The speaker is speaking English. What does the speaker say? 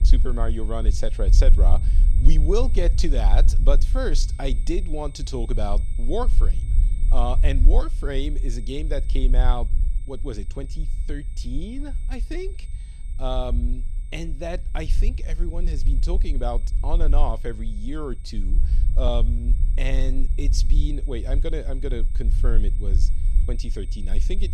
super mario run etc cetera, etc cetera. we will get to that but first i did want to talk about warframe uh, and warframe is a game that came out what was it 2013 i think um and that I think everyone has been talking about on and off every year or two, um, and it's been. Wait, I'm gonna I'm gonna confirm it was 2013. I think it